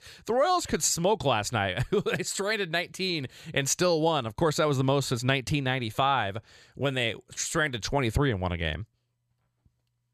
The Royals could smoke last night. they stranded 19 and still won. Of course, that was the most since 1995 when they stranded 23 and won a game.